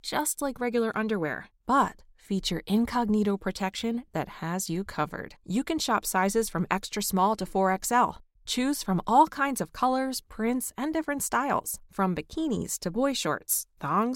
just like regular underwear, but Feature incognito protection that has you covered. You can shop sizes from extra small to 4XL. Choose from all kinds of colors, prints, and different styles, from bikinis to boy shorts,